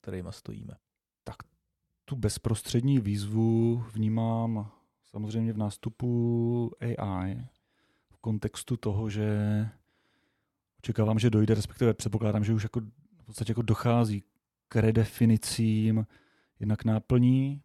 stojíme? Tak tu bezprostřední výzvu vnímám samozřejmě v nástupu AI v kontextu toho, že očekávám, že dojde, respektive předpokládám, že už jako v podstatě jako dochází k redefinicím jednak náplní